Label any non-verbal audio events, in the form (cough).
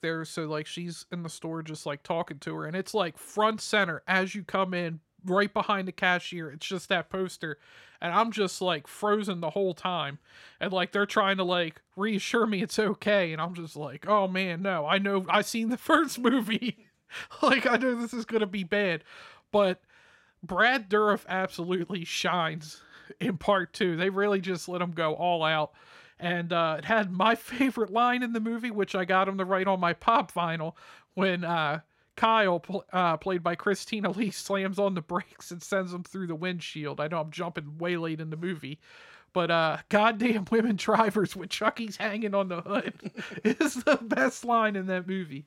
there, so like she's in the store just like talking to her, and it's like front center as you come in, right behind the cashier. It's just that poster, and I'm just like frozen the whole time, and like they're trying to like reassure me it's okay, and I'm just like, oh man, no, I know I seen the first movie, (laughs) like I know this is gonna be bad, but Brad Dourif absolutely shines in part two. They really just let him go all out. And uh, it had my favorite line in the movie, which I got him to write on my pop vinyl when uh, Kyle, pl- uh, played by Christina Lee, slams on the brakes and sends him through the windshield. I know I'm jumping way late in the movie, but uh, goddamn women drivers with Chucky's hanging on the hood (laughs) is the best line in that movie.